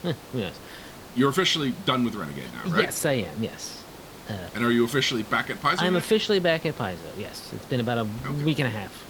Eh, who knows? You're officially done with Renegade now, right? Yes, I am, yes. Uh, and are you officially back at Paizo? I'm yet? officially back at Paizo, yes. It's been about a okay. week and a half.